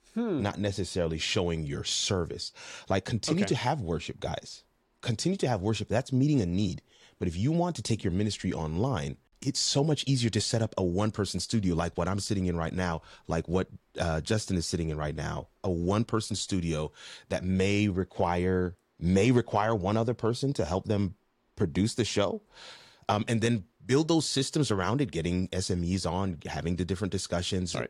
Hmm. not necessarily showing your service like continue okay. to have worship guys continue to have worship that's meeting a need but if you want to take your ministry online it's so much easier to set up a one person studio like what i'm sitting in right now like what uh, justin is sitting in right now a one person studio that may require may require one other person to help them produce the show um, and then Build those systems around it, getting SMEs on, having the different discussions, Sorry,